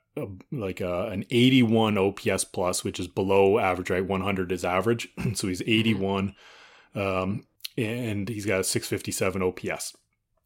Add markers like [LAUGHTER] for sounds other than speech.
a, like a, an 81 OPS plus, which is below average. Right, 100 is average, [CLEARS THROAT] so he's 81, Um, and he's got a 657 OPS.